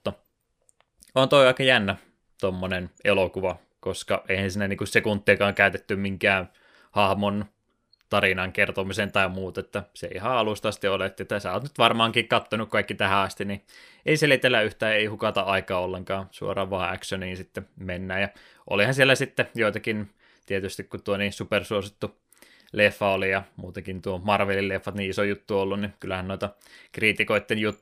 on toi aika jännä tuommoinen elokuva, koska eihän sinne niin käytetty minkään hahmon tarinan kertomisen tai muuta, että se ihan alusta asti tai sä oot nyt varmaankin kattonut kaikki tähän asti, niin ei selitellä yhtään, ei hukata aikaa ollenkaan, suoraan vaan actioniin sitten mennään. Ja olihan siellä sitten joitakin, tietysti kun tuo niin supersuosittu leffa oli ja muutenkin tuo Marvelin leffat niin iso juttu ollut, niin kyllähän noita kriitikoiden